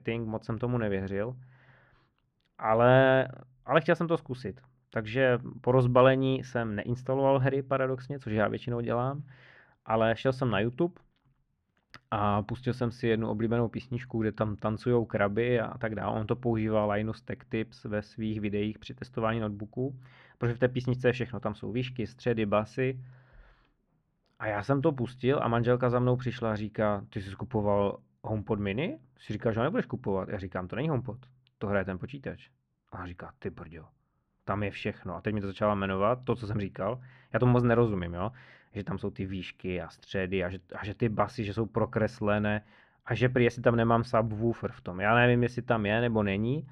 moc jsem tomu nevěřil, ale, ale chtěl jsem to zkusit. Takže po rozbalení jsem neinstaloval hry paradoxně, což já většinou dělám, ale šel jsem na YouTube, a pustil jsem si jednu oblíbenou písničku, kde tam tancují kraby a tak dále. On to používal, Linus Tech Tips ve svých videích při testování notebooků, protože v té písničce je všechno, tam jsou výšky, středy, basy. A já jsem to pustil a manželka za mnou přišla a říká, ty jsi skupoval HomePod mini? Si říká, že ho nebudeš kupovat. Já říkám, to není HomePod, to hraje ten počítač. A ona říká, ty brděl. Tam je všechno. A teď mi to začala jmenovat, to, co jsem říkal. Já to moc nerozumím, jo? že tam jsou ty výšky a středy a že, a že ty basy že jsou prokreslené a že jestli tam nemám subwoofer v tom. Já nevím, jestli tam je nebo není,